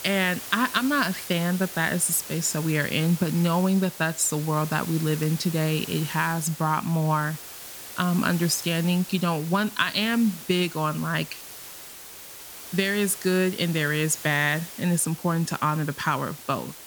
And I, I'm not a fan that that is the space that we are in, but knowing that that's the world that we live in today, it has brought more um, understanding. You know, one, I am big on like there is good and there is bad, and it's important to honor the power of both.